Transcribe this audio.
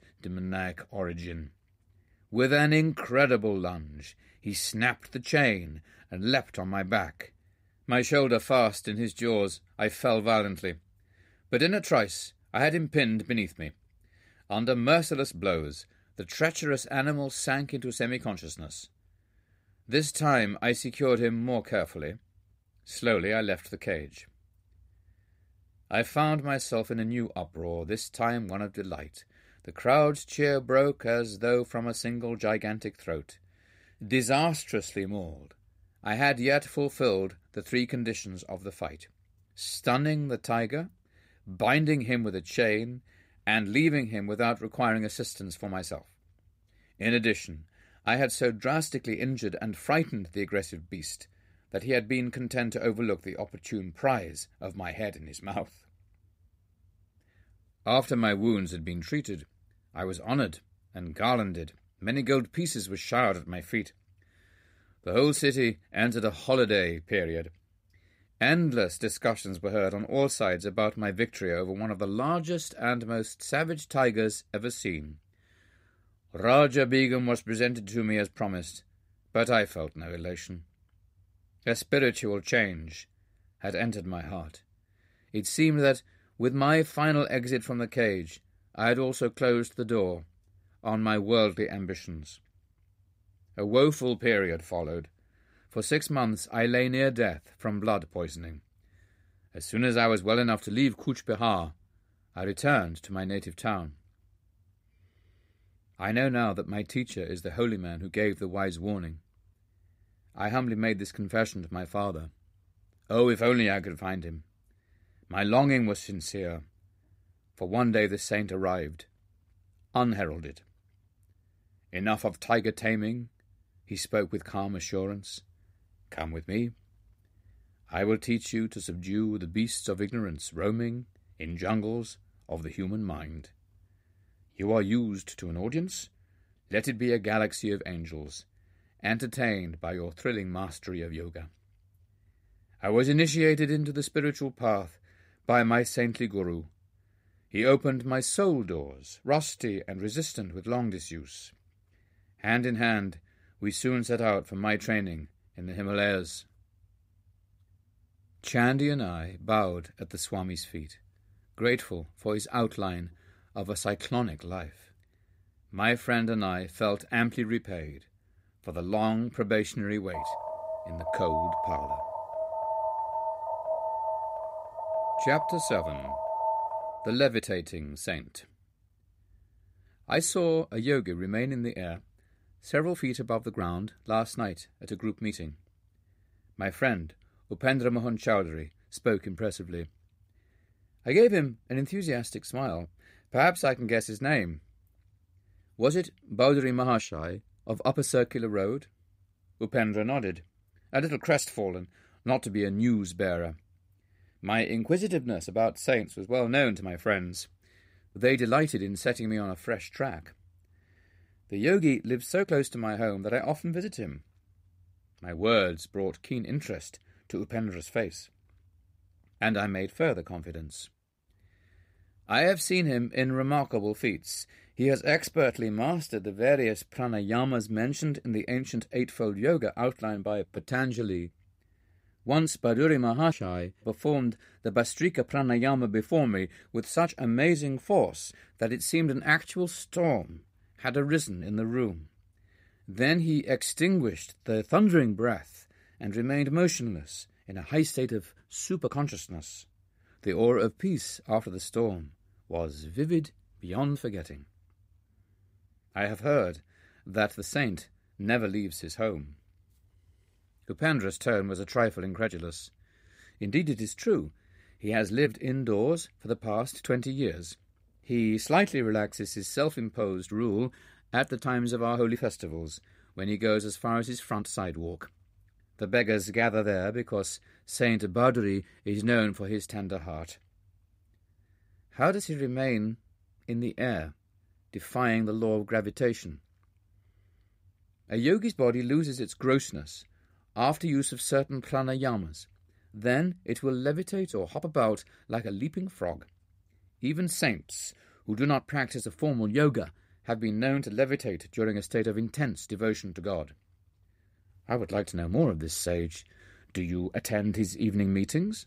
demoniac origin. With an incredible lunge, he snapped the chain and leapt on my back. My shoulder fast in his jaws, I fell violently. But in a trice, I had him pinned beneath me. Under merciless blows, the treacherous animal sank into semi-consciousness. This time I secured him more carefully. Slowly I left the cage. I found myself in a new uproar, this time one of delight. The crowd's cheer broke as though from a single gigantic throat. Disastrously mauled, I had yet fulfilled the three conditions of the fight stunning the tiger, binding him with a chain, and leaving him without requiring assistance for myself. In addition, I had so drastically injured and frightened the aggressive beast that he had been content to overlook the opportune prize of my head in his mouth. After my wounds had been treated, I was honoured and garlanded. Many gold pieces were showered at my feet. The whole city entered a holiday period. Endless discussions were heard on all sides about my victory over one of the largest and most savage tigers ever seen. Raja Begum was presented to me as promised, but I felt no elation. A spiritual change had entered my heart. It seemed that with my final exit from the cage, I had also closed the door on my worldly ambitions. A woeful period followed. For six months I lay near death from blood poisoning. As soon as I was well enough to leave Kuch Bihar, I returned to my native town. I know now that my teacher is the holy man who gave the wise warning. I humbly made this confession to my father. Oh, if only I could find him! My longing was sincere. For one day the saint arrived, unheralded. Enough of tiger taming, he spoke with calm assurance. Come with me. I will teach you to subdue the beasts of ignorance roaming in jungles of the human mind. You are used to an audience. Let it be a galaxy of angels, entertained by your thrilling mastery of yoga. I was initiated into the spiritual path by my saintly guru. He opened my soul doors, rusty and resistant with long disuse. Hand in hand, we soon set out for my training in the Himalayas. Chandi and I bowed at the Swami's feet, grateful for his outline of a cyclonic life. My friend and I felt amply repaid for the long probationary wait in the cold parlour. Chapter 7 the Levitating Saint I saw a yogi remain in the air, several feet above the ground, last night at a group meeting. My friend, Upendra Mohan Chowdhury, spoke impressively. I gave him an enthusiastic smile. Perhaps I can guess his name. Was it Baudri Mahashay of Upper Circular Road? Upendra nodded, a little crestfallen, not to be a news-bearer. My inquisitiveness about saints was well known to my friends. They delighted in setting me on a fresh track. The yogi lives so close to my home that I often visit him. My words brought keen interest to Upendra's face, and I made further confidence. I have seen him in remarkable feats. He has expertly mastered the various pranayamas mentioned in the ancient Eightfold Yoga outlined by Patanjali. Once Baduri Mahashai performed the Bastrika Pranayama before me with such amazing force that it seemed an actual storm had arisen in the room. Then he extinguished the thundering breath and remained motionless in a high state of super consciousness. The aura of peace after the storm was vivid beyond forgetting. I have heard that the saint never leaves his home. Kupandra's tone was a trifle incredulous. Indeed, it is true; he has lived indoors for the past twenty years. He slightly relaxes his self-imposed rule at the times of our holy festivals, when he goes as far as his front sidewalk. The beggars gather there because Saint Badri is known for his tender heart. How does he remain in the air, defying the law of gravitation? A yogi's body loses its grossness after use of certain pranayamas, then it will levitate or hop about like a leaping frog. even saints who do not practise a formal yoga have been known to levitate during a state of intense devotion to god." "i would like to know more of this sage. do you attend his evening meetings?"